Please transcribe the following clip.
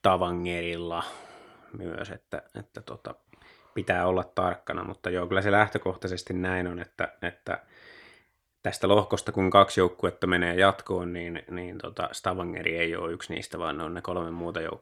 myös, että, että tota, pitää olla tarkkana, mutta joo, kyllä se lähtökohtaisesti näin on, että, että, tästä lohkosta, kun kaksi joukkuetta menee jatkoon, niin, niin tota, Stavangeri ei ole yksi niistä, vaan ne on ne kolme muuta